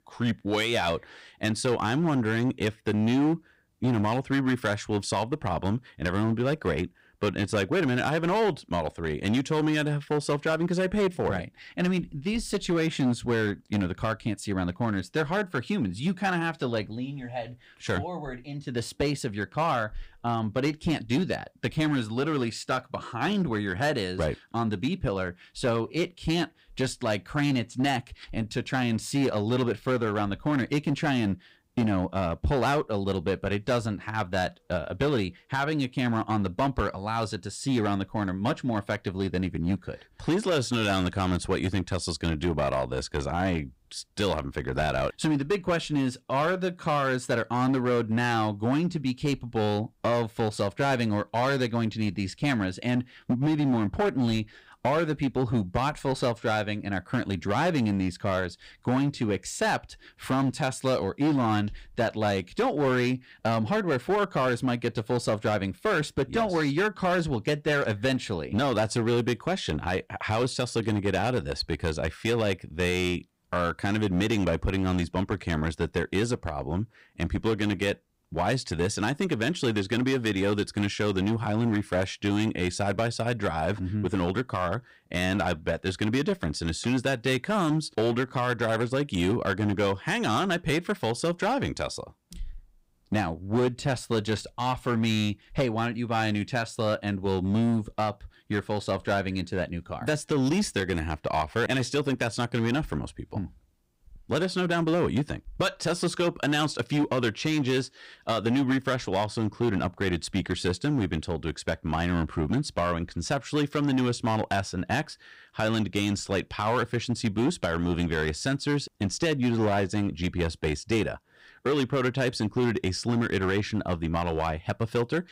creep way out and so i'm wondering if the new you know model 3 refresh will have solved the problem and everyone will be like great but it's like wait a minute i have an old model three and you told me i'd have full self-driving because i paid for right. it right and i mean these situations where you know the car can't see around the corners they're hard for humans you kind of have to like lean your head sure. forward into the space of your car um, but it can't do that the camera is literally stuck behind where your head is right. on the b-pillar so it can't just like crane its neck and to try and see a little bit further around the corner it can try and you know, uh, pull out a little bit, but it doesn't have that uh, ability. Having a camera on the bumper allows it to see around the corner much more effectively than even you could. Please let us know down in the comments what you think Tesla's going to do about all this because I. Still haven't figured that out. So I mean, the big question is: Are the cars that are on the road now going to be capable of full self-driving, or are they going to need these cameras? And maybe more importantly, are the people who bought full self-driving and are currently driving in these cars going to accept from Tesla or Elon that, like, don't worry, um, hardware for cars might get to full self-driving first, but don't yes. worry, your cars will get there eventually? No, that's a really big question. I how is Tesla going to get out of this? Because I feel like they are kind of admitting by putting on these bumper cameras that there is a problem and people are gonna get wise to this. And I think eventually there's gonna be a video that's gonna show the new Highland Refresh doing a side by side drive mm-hmm. with an older car. And I bet there's gonna be a difference. And as soon as that day comes, older car drivers like you are gonna go, hang on, I paid for full self driving, Tesla. Now, would Tesla just offer me, "Hey, why don't you buy a new Tesla and we'll move up your full self-driving into that new car? That's the least they're going to have to offer, and I still think that's not going to be enough for most people. Mm. Let us know down below what you think. But Teslascope announced a few other changes. Uh, the new refresh will also include an upgraded speaker system. We've been told to expect minor improvements, borrowing conceptually from the newest model S and X. Highland gains slight power efficiency boost by removing various sensors, instead utilizing GPS-based data early prototypes included a slimmer iteration of the model y hepa filter